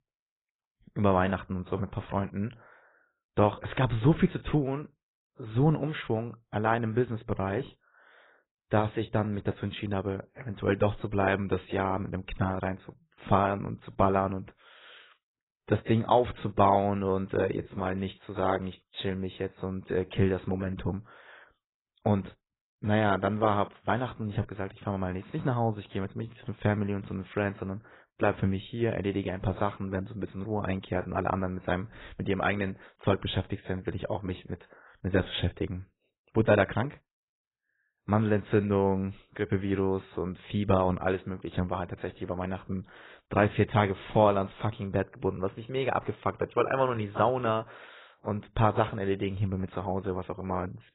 Über Weihnachten und so mit ein paar Freunden. Doch es gab so viel zu tun, so einen Umschwung allein im Businessbereich, dass ich dann mich dazu entschieden habe, eventuell doch zu bleiben, das Jahr mit einem Knall reinzufahren und zu ballern und das Ding aufzubauen und äh, jetzt mal nicht zu sagen, ich chill mich jetzt und äh, kill das Momentum. Und naja, dann war Weihnachten und ich habe gesagt, ich fahre mal jetzt nicht nach Hause, ich gehe jetzt nicht zu den Family und so den Friends, sondern bleib für mich hier, erledige ein paar Sachen, wenn so ein bisschen Ruhe einkehrt und alle anderen mit seinem, mit ihrem eigenen Zeug beschäftigt sind, will ich auch mich mit mir selbst beschäftigen. Ich wurde leider krank. Mandelentzündung, Grippevirus und Fieber und alles Mögliche und war halt tatsächlich über Weihnachten drei, vier Tage vorlands fucking Bett gebunden, was mich mega abgefuckt hat. Ich wollte einfach nur in die Sauna und ein paar Sachen erledigen hier bei mir zu Hause, was auch immer, ins,